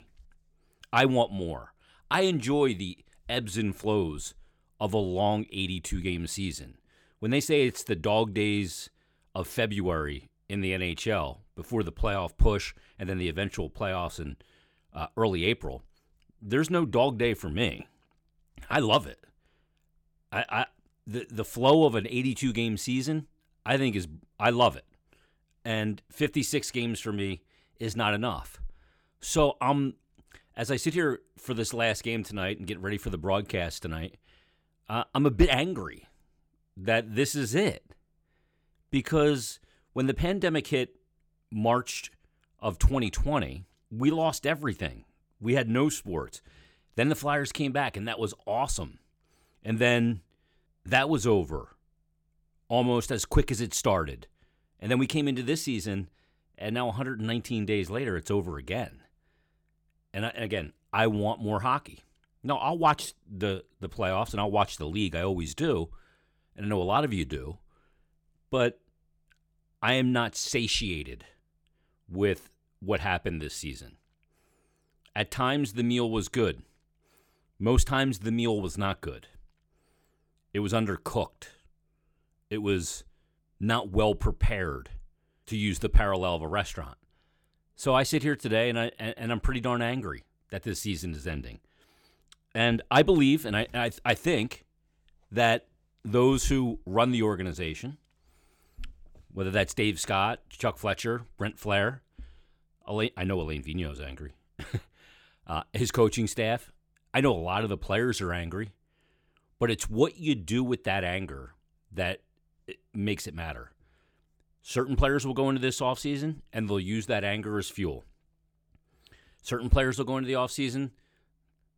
I want more. I enjoy the ebbs and flows of a long 82 game season. When they say it's the dog days of February in the NHL before the playoff push and then the eventual playoffs in uh, early April, there's no dog day for me. I love it. I, I the, the flow of an 82 game season. I think is I love it, and fifty six games for me is not enough. So i um, as I sit here for this last game tonight and get ready for the broadcast tonight. Uh, I'm a bit angry that this is it, because when the pandemic hit March of 2020, we lost everything. We had no sports. Then the Flyers came back, and that was awesome. And then that was over almost as quick as it started and then we came into this season and now 119 days later it's over again and I, again i want more hockey no i'll watch the the playoffs and i'll watch the league i always do and i know a lot of you do but i am not satiated with what happened this season at times the meal was good most times the meal was not good it was undercooked it was not well prepared to use the parallel of a restaurant. So I sit here today, and I and I'm pretty darn angry that this season is ending. And I believe, and I I, I think that those who run the organization, whether that's Dave Scott, Chuck Fletcher, Brent Flair, Elaine, I know Elaine Vino is angry. uh, his coaching staff. I know a lot of the players are angry, but it's what you do with that anger that. It makes it matter. Certain players will go into this offseason and they'll use that anger as fuel. Certain players will go into the offseason,